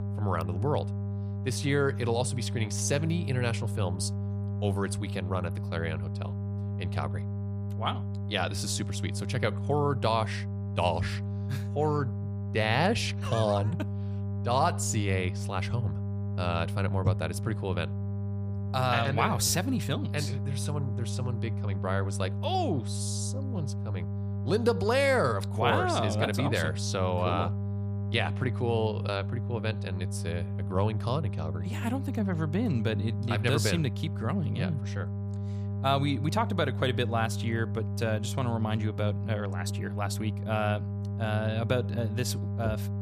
from around the world this year it'll also be screening 70 international films over its weekend run at the clarion hotel in calgary wow yeah this is super sweet so check out horror dash dash horror dash con.ca slash home uh, to find out more about that it's a pretty cool event uh, um, wow are, 70 films and there's someone there's someone big coming Briar was like oh someone's coming Linda Blair, of course, wow, is going to be awesome. there. So, cool. uh, yeah, pretty cool, uh, pretty cool event, and it's a, a growing con in Calgary. Yeah, I don't think I've ever been, but it, it does never seem to keep growing. Yeah, yeah for sure. Uh, we we talked about it quite a bit last year, but uh, just want to remind you about or last year, last week uh, uh, about uh, this uh, f-